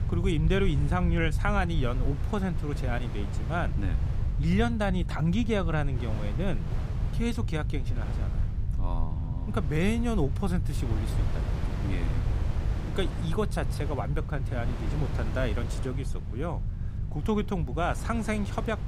그리고 임대료 인상률 상한이 연 5%로 제한이 돼 있지만, 네. 1년 단위 단기 계약을 하는 경우에는 계속 계약 갱신을 하잖아요. 어. 그러니까 매년 5%씩 올릴 수 있다 이거죠. 예. 그러니까 이것 자체가 완벽한 대안이 되지 못한다 이런 지적이 있었고요. 국토교통부가 상생 협약